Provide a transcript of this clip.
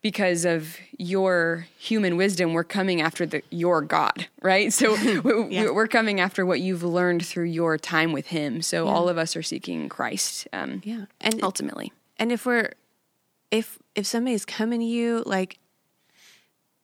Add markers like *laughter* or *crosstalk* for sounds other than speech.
because of your human wisdom we're coming after the, your god right so we're, *laughs* yeah. we're coming after what you've learned through your time with him so yeah. all of us are seeking Christ um yeah. and ultimately it, and if we're if if somebody's coming to you like